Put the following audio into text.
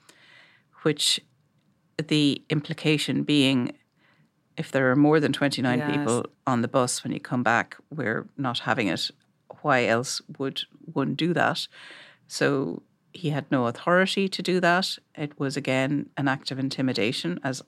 which the implication being. If there are more than 29 yes. people on the bus when you come back, we're not having it. Why else would one do that? So he had no authority to do that. It was again an act of intimidation, as